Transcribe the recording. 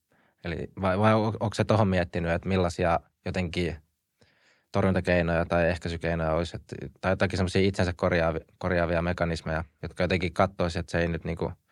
Vai, vai on, onko se tuohon miettinyt, että millaisia jotenkin? torjuntakeinoja tai ehkäisykeinoja olisi, että, tai jotakin semmoisia itsensä korjaavia, korjaavia, mekanismeja, jotka jotenkin katsoisivat, että se ei nyt niin kuin